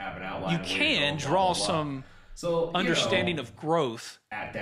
you can draw some understanding of growth